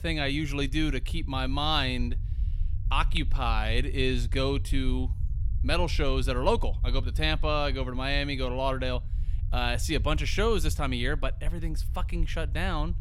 thing I usually do to keep my mind occupied is go to metal shows that are local. I go up to Tampa, I go over to Miami, go to Lauderdale. Uh, I see a bunch of shows this time of year, but everything's fucking shut down